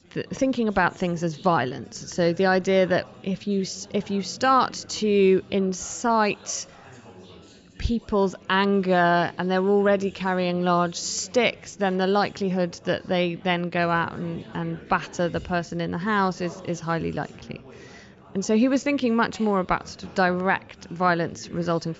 thinking about things as violence. So the idea that if you if you start to incite people's anger and they're already carrying large sticks, then the likelihood that they then go out and and batter the person in the house is is highly likely and so he was thinking much more about sort of direct violence resulting